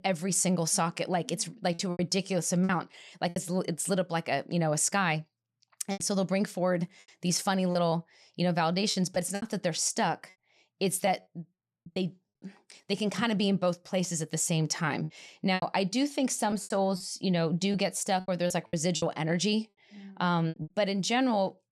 every single socket, like it's like to a ridiculous amount like it's it's lit up like a you know a sky, and so they'll bring forward these funny little you know validations, but it's not that they're stuck, it's that they they can kind of be in both places at the same time. Now, I do think some souls you know do get stuck or there's like residual energy, mm-hmm. um, but in general,